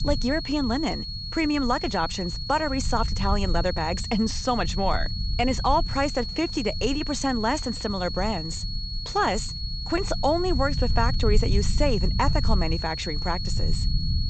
like European linen, premium luggage options, buttery soft Italian leather bags, and so much more. And is all priced at 50 to 80% less than similar brands. Plus, Quince only works with factories that use safe and ethical manufacturing practices.